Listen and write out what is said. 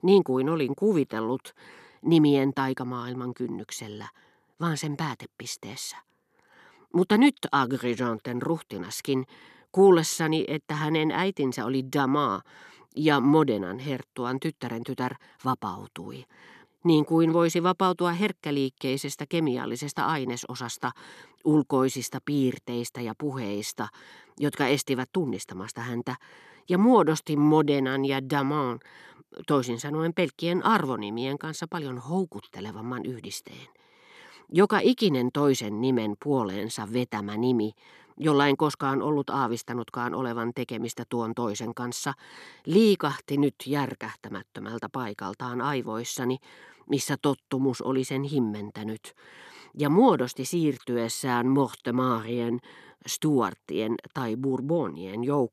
niin kuin olin kuvitellut, nimien taikamaailman kynnyksellä, vaan sen päätepisteessä. Mutta nyt Agrigenten ruhtinaskin, kuullessani, että hänen äitinsä oli Damaa ja Modenan herttuan tyttären tytär, vapautui. Niin kuin voisi vapautua herkkäliikkeisestä kemiallisesta ainesosasta, ulkoisista piirteistä ja puheista, jotka estivät tunnistamasta häntä, ja muodosti Modenan ja Daman, toisin sanoen pelkkien arvonimien kanssa paljon houkuttelevamman yhdisteen. Joka ikinen toisen nimen puoleensa vetämä nimi, jollain koskaan ollut aavistanutkaan olevan tekemistä tuon toisen kanssa, liikahti nyt järkähtämättömältä paikaltaan aivoissani, missä tottumus oli sen himmentänyt, ja muodosti siirtyessään Mortemarien, Stuartien tai Bourbonien